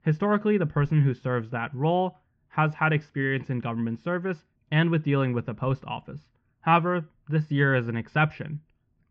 Historically, the person who serves that role has had experience in government service and with dealing with the post office. However, this year is an exception.